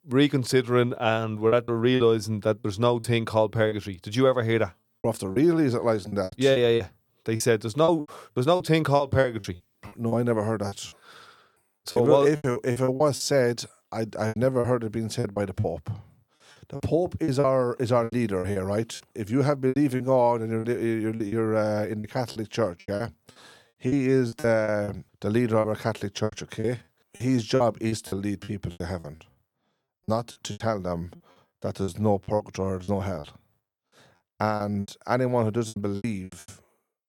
Reconsidering, and we're at the realizing that there's no thing called purgatory. Did you ever hear that? We're after realizing that. Yeah, yeah, yeah. They said there's no, there's no thing called purgatory. No, I never heard that. So if well, if, it, if it was said, I'd, I've never heard it being said by the Pope. The Pope is our is our leader here, right? If you have believed in God and you're you're, you're uh, in the Catholic Church, yeah, he is the the leader of our Catholic Church. Okay, his job is to lead people to heaven not to tell them that there's no Purgatory or there's no hell. And anyone who doesn't believe